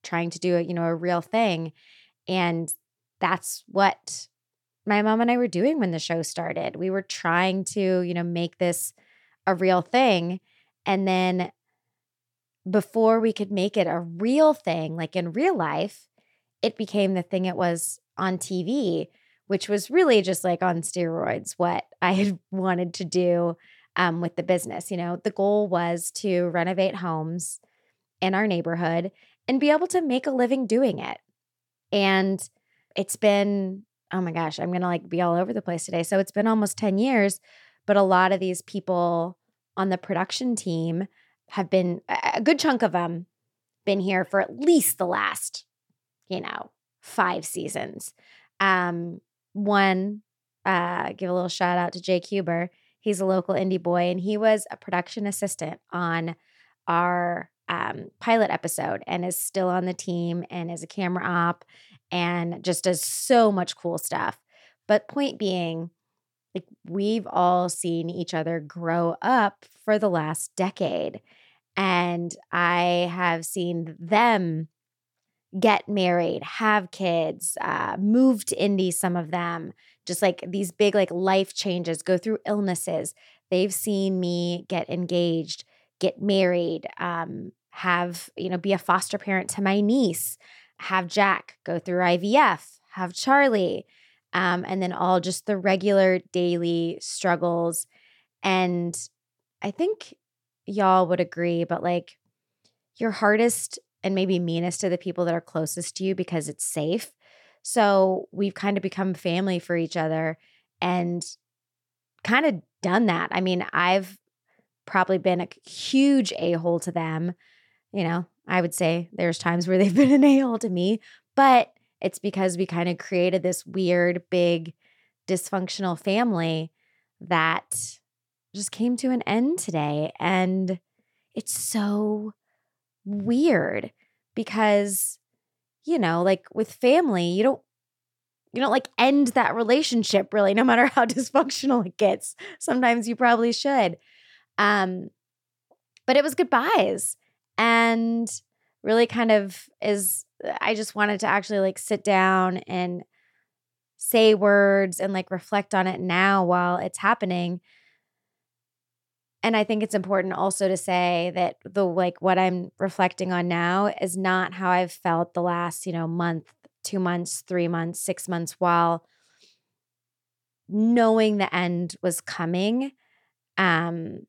trying to do a, you know a real thing and that's what my mom and i were doing when the show started we were trying to you know make this a real thing and then before we could make it a real thing like in real life it became the thing it was on tv which was really just like on steroids what i had wanted to do Um, With the business. You know, the goal was to renovate homes in our neighborhood and be able to make a living doing it. And it's been, oh my gosh, I'm going to like be all over the place today. So it's been almost 10 years, but a lot of these people on the production team have been, a good chunk of them, been here for at least the last, you know, five seasons. Um, One, uh, give a little shout out to Jake Huber. He's a local indie boy, and he was a production assistant on our um, pilot episode, and is still on the team and is a camera op, and just does so much cool stuff. But point being, like we've all seen each other grow up for the last decade, and I have seen them get married, have kids, uh move to Indy some of them, just like these big like life changes, go through illnesses. They've seen me get engaged, get married, um, have, you know, be a foster parent to my niece, have Jack, go through IVF, have Charlie, um, and then all just the regular daily struggles. And I think y'all would agree, but like your hardest and maybe meanest to the people that are closest to you because it's safe. So we've kind of become family for each other and kind of done that. I mean, I've probably been a huge a hole to them. You know, I would say there's times where they've been an a hole to me, but it's because we kind of created this weird, big, dysfunctional family that just came to an end today. And it's so. Weird, because you know, like with family, you don't, you don't like end that relationship really, no matter how dysfunctional it gets. Sometimes you probably should. Um, but it was goodbyes, and really, kind of is. I just wanted to actually like sit down and say words and like reflect on it now while it's happening. And I think it's important also to say that the like what I'm reflecting on now is not how I've felt the last you know month, two months, three months, six months while knowing the end was coming, um,